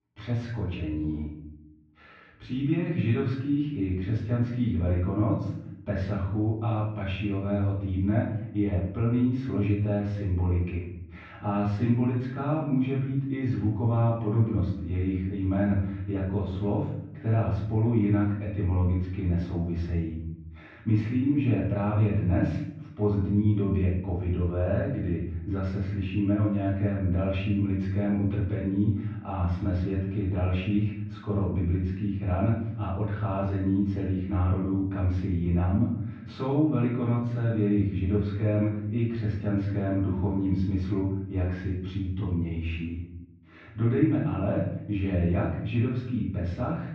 přeskočení. Příběh židovských i křesťanských Velikonoc. Pesachu a Pašiového týdne je plný složité symboliky. A symbolická může být i zvuková podobnost jejich jmen jako slov, která spolu jinak etymologicky nesouvisejí. Myslím, že právě dnes, v pozdní době covidové, kdy zase slyšíme o nějakém dalším lidském utrpení a jsme svědky dalších skoro biblických ran a odcházení celých národů kamsi jinam, jsou Velikonoce v jejich židovském i křesťanském duchovním smyslu jaksi přítomnější. Dodejme ale, že jak židovský Pesach,